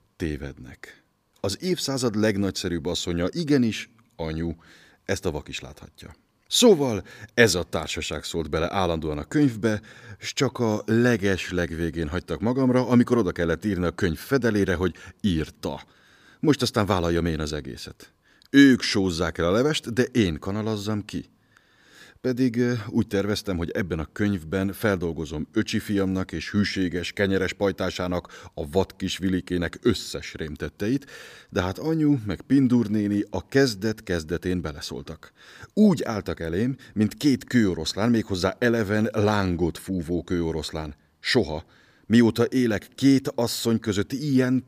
tévednek. Az évszázad legnagyszerűbb asszonya, igenis, anyu, ezt a vak is láthatja. Szóval ez a társaság szólt bele állandóan a könyvbe, s csak a leges legvégén hagytak magamra, amikor oda kellett írni a könyv fedelére, hogy írta. Most aztán vállaljam én az egészet. Ők sózzák el a levest, de én kanalazzam ki. Pedig úgy terveztem, hogy ebben a könyvben feldolgozom öcsi fiamnak és hűséges kenyeres pajtásának, a vadkis vilikének összes rémtetteit. De hát anyu, meg Pindurnéni a kezdet kezdetén beleszóltak. Úgy álltak elém, mint két kőoroszlán, méghozzá eleven lángot fúvó kőoroszlán. Soha, mióta élek két asszony között ilyen